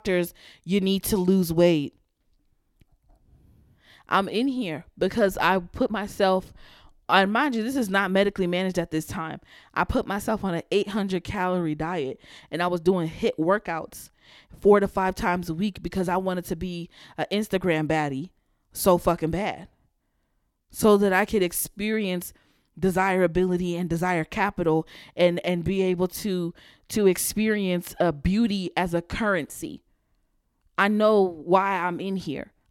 you need to lose weight i'm in here because i put myself and mind you this is not medically managed at this time i put myself on an 800 calorie diet and i was doing hit workouts four to five times a week because i wanted to be an instagram baddie so fucking bad so that i could experience desirability and desire capital and and be able to, to experience a beauty as a currency i know why i'm in here